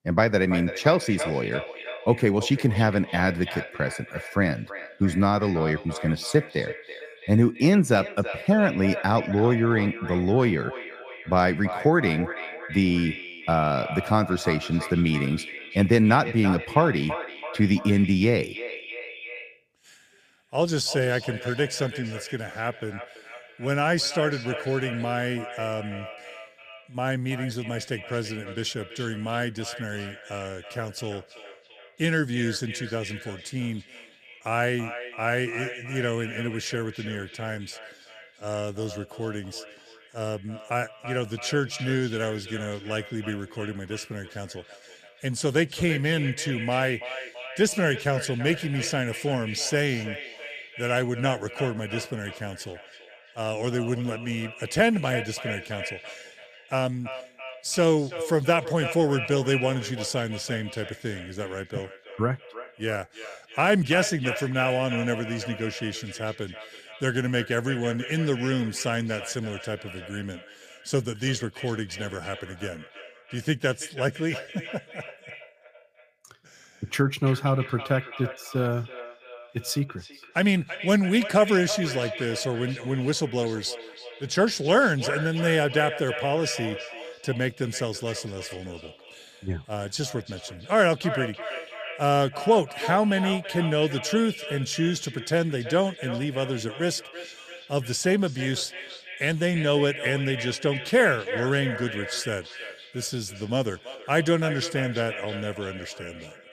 and by that I mean Chelsea's lawyer, okay, well, she can have an advocate present, a friend who's not a lawyer who's going to sit there and who ends up apparently outlawing the lawyer by recording the uh, the conversations, the meetings, and then not being a party to the NDA. I'll just say I can predict something that's going to happen. When I started recording my um, my meetings with my stake president and bishop during my disciplinary uh, council interviews in 2014, I I you know and and it was shared with the New York Times uh, those recordings. um, I you know the church knew that I was going to likely be recording my disciplinary council, and so they came into my disciplinary council making me sign a form saying that i would not record my disciplinary council uh, or they wouldn't let me attend my disciplinary council um, so from that point forward bill they wanted you to sign the same type of thing is that right bill correct yeah i'm guessing that from now on whenever these negotiations happen they're going to make everyone in the room sign that similar type of agreement so that these recordings never happen again do you think that's likely the church knows how to protect its uh... It's secrets. I mean, when we cover issues like this, or when when whistleblowers, the church learns and then they adapt their policy to make themselves less and less vulnerable. Yeah, uh, it's just worth mentioning. All right, I'll keep reading. Uh, "Quote: How many can know the truth and choose to pretend they don't and leave others at risk of the same abuse, and they know it and they just don't care?" Lorraine Goodrich said. This is the mother. I don't understand that. I'll never understand that.